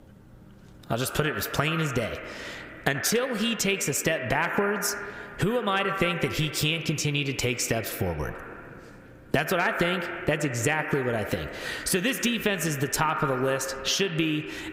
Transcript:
I'll just put it as plain as day. Until he takes a step backwards, who am I to think that he can't continue to take steps forward? That's what I think. That's exactly what I think. So, this defense is the top of the list, should be,